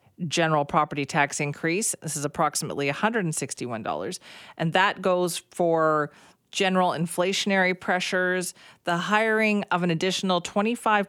general property tax increase. This is approximately $161. And that goes for. General inflationary pressures, the hiring of an additional 25